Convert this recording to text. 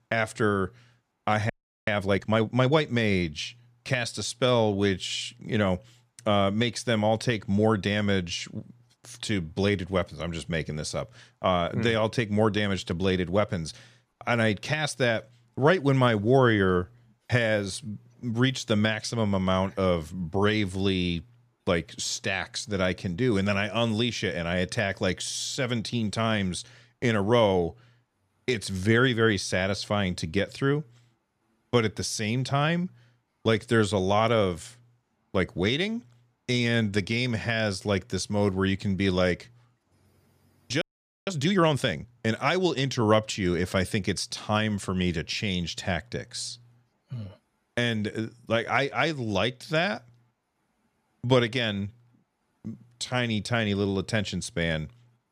after I have like my my white mage cast a spell which you know uh, makes them all take more damage to bladed weapons. I'm just making this up. Uh, mm-hmm. They all take more damage to bladed weapons, and I cast that right when my warrior has reached the maximum amount of bravely like stacks that I can do and then I unleash it and I attack like 17 times in a row it's very very satisfying to get through but at the same time like there's a lot of like waiting and the game has like this mode where you can be like just do your own thing and I will interrupt you if I think it's time for me to change tactics hmm. and like I I liked that but again, tiny, tiny little attention span.